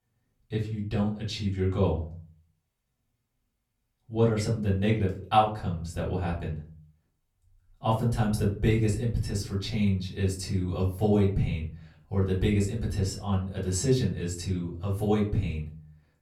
if you don't achieve your goal? What are some of the negative outcomes that will happen? Oftentimes, the biggest impetus for change is to avoid pain, or the biggest impetus on a decision is to avoid pain.